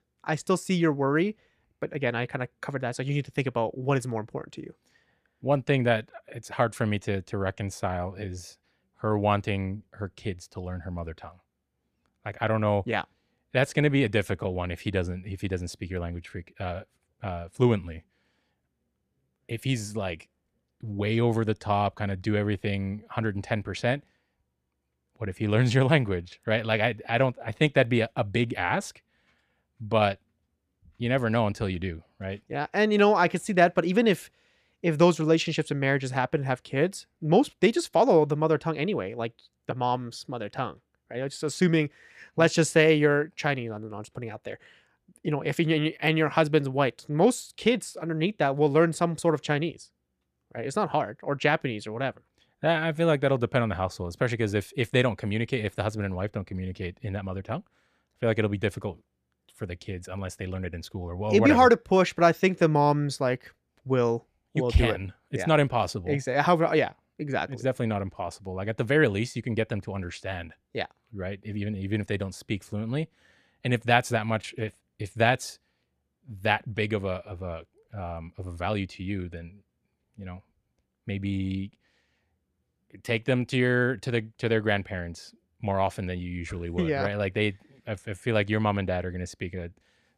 I still see your worry, but again, I kind of covered that. So you need to think about what is more important to you. One thing that it's hard for me to, to reconcile is her wanting her kids to learn her mother tongue. Like, I don't know. Yeah. That's going to be a difficult one. If he doesn't, if he doesn't speak your language freak, uh, uh, fluently, if he's like way over the top, kind of do everything 110%, what if he learns your language right like i, I don't i think that'd be a, a big ask but you never know until you do right yeah and you know i can see that but even if if those relationships and marriages happen and have kids most they just follow the mother tongue anyway like the mom's mother tongue right just assuming let's just say you're chinese on i'm just putting out there you know if and your husband's white most kids underneath that will learn some sort of chinese right it's not hard or japanese or whatever I feel like that'll depend on the household, especially because if, if they don't communicate, if the husband and wife don't communicate in that mother tongue, I feel like it'll be difficult for the kids unless they learn it in school or well. It'd whatever. be hard to push, but I think the moms like will. You will can. Do it. yeah. It's not impossible. Exactly. However, yeah, exactly. It's definitely not impossible. Like at the very least, you can get them to understand. Yeah. Right. If even, even if they don't speak fluently, and if that's that much, if if that's that big of a of a um, of a value to you, then you know, maybe. Take them to your to the to their grandparents more often than you usually would, yeah. right? Like they, I, f- I feel like your mom and dad are going to speak a uh,